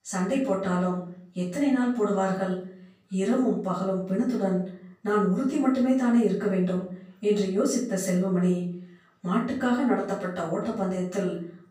சண்டை போட்டாலும் எத்தனை நாள் போடுவார்கள் இரவும் பகலும் பிணத்துடன் நான் உறுதி மட்டுமே தானே இருக்க வேண்டும் என்று யோசித்த செல்வமணி மாட்டுக்காக நடத்தப்பட்ட ஓட்டப்பந்தயத்தில்